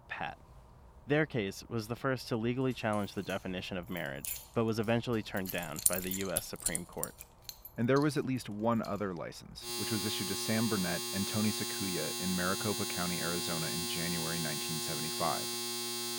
Pat their case was the first to legally challenge the definition of marriage but was eventually turned down by the us supreme court and there was at least one other license which was issued to sam burnett and tony sakuya in maricopa county arizona in january nineteen seventy five